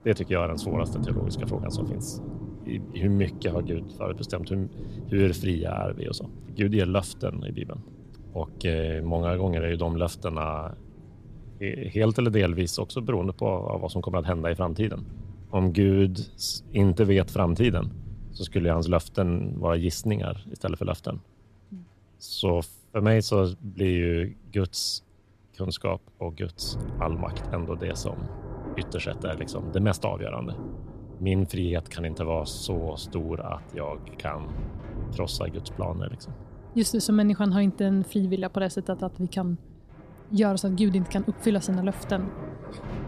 det tycker jag är den svåraste teologiska frågan som finns. I, hur mycket har Gud förutbestämt? Hur, hur fria är vi? Och så? Gud ger löften i Bibeln. Och eh, Många gånger är ju de löftena he, helt eller delvis också beroende på av vad som kommer att hända i framtiden. Om Gud inte vet framtiden så skulle ju hans löften vara gissningar istället för löften. Mm. Så för mig så blir ju Guds kunskap och Guds allmakt ändå det som ytterst är liksom det mest avgörande. Min frihet kan inte vara så stor att jag kan krossa Guds planer. Liksom. Just som människan har inte en fri på det sättet att vi kan göra så att Gud inte kan uppfylla sina löften?